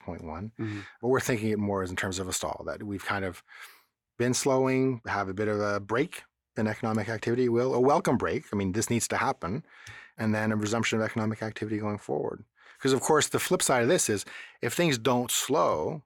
0.1. Mm-hmm. But we're thinking it more as in terms of a stall, that we've kind of been slowing, have a bit of a break. An economic activity will a welcome break. I mean, this needs to happen. And then a resumption of economic activity going forward. Because of course the flip side of this is if things don't slow,